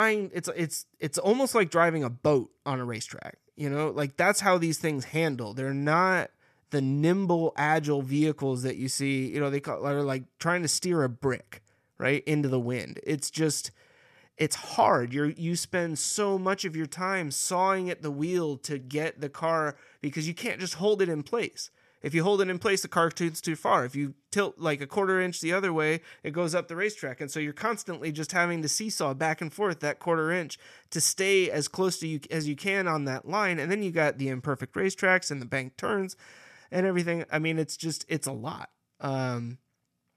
it's it's it's almost like driving a boat on a racetrack you know like that's how these things handle they're not the nimble agile vehicles that you see you know they call, are like trying to steer a brick right into the wind it's just it's hard You're, you spend so much of your time sawing at the wheel to get the car because you can't just hold it in place if you hold it in place, the cartoon's too far. If you tilt like a quarter inch the other way, it goes up the racetrack. And so you're constantly just having to seesaw back and forth that quarter inch to stay as close to you as you can on that line. And then you got the imperfect racetracks and the bank turns and everything. I mean, it's just, it's a lot. Um,